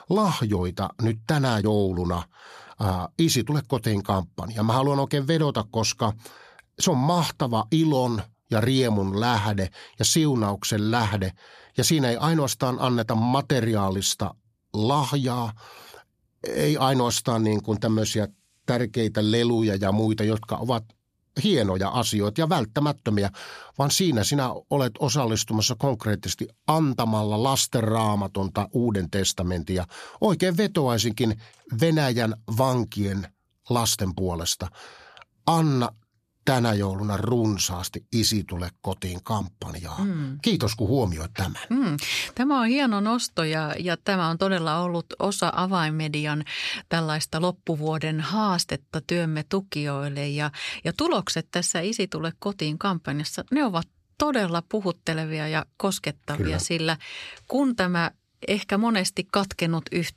lahjoita nyt tänä jouluna uh, Isi Tule Kotiin kampanja. Mä haluan oikein vedota, koska se on mahtava ilon ja riemun lähde ja siunauksen lähde. Ja siinä ei ainoastaan anneta materiaalista lahjaa, ei ainoastaan niin kuin tämmöisiä tärkeitä leluja ja muita, jotka ovat hienoja asioita ja välttämättömiä, vaan siinä sinä olet osallistumassa konkreettisesti antamalla lasten raamatonta Uuden testamentia. Oikein vetoaisinkin Venäjän vankien lasten puolesta. Anna Tänä jouluna runsaasti Isitule Kotiin –kampanjaa. Mm. Kiitos kun huomioit tämän. Mm. Tämä on hieno nosto ja, ja tämä on todella ollut osa avainmedian tällaista loppuvuoden haastetta työmme tukijoille. Ja, ja tulokset tässä Isitule Kotiin –kampanjassa ne ovat todella puhuttelevia ja koskettavia, Kyllä. sillä kun tämä – Ehkä monesti katkenut